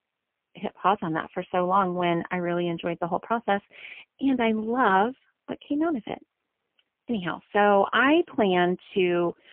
uh, hit pause on that for so long when I really enjoyed the whole process and I love what came out of it. Anyhow, so I plan to